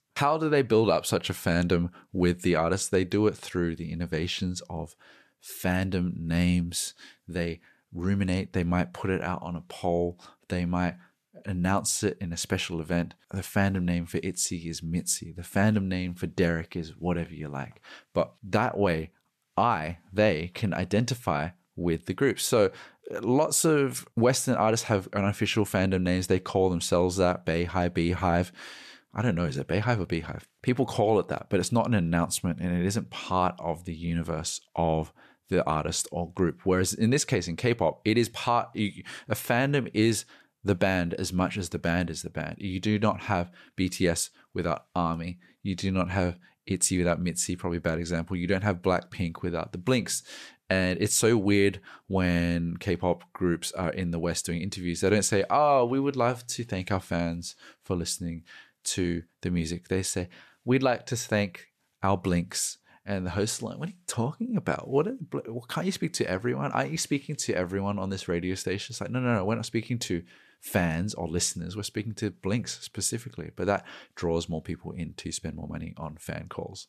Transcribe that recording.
how do they build up such a fandom with the artists they do it through the innovations of fandom names they ruminate. They might put it out on a poll. They might announce it in a special event. The fandom name for Itzy is Mitzy. The fandom name for Derek is whatever you like. But that way, I, they can identify with the group. So lots of Western artists have unofficial fandom names. They call themselves that, Beehive, Beehive. I don't know, is it Beehive or Beehive? People call it that, but it's not an announcement and it isn't part of the universe of the artist or group, whereas in this case in K-pop, it is part a fandom is the band as much as the band is the band. You do not have BTS without Army. You do not have It'sy without Mitzi Probably a bad example. You don't have Blackpink without the Blinks. And it's so weird when K-pop groups are in the West doing interviews. They don't say, "Oh, we would love to thank our fans for listening to the music." They say, "We'd like to thank our Blinks." And the host is like, what are you talking about? What? Are, well, can't you speak to everyone? Are you speaking to everyone on this radio station? It's like, no, no, no, we're not speaking to fans or listeners. We're speaking to blinks specifically, but that draws more people in to spend more money on fan calls.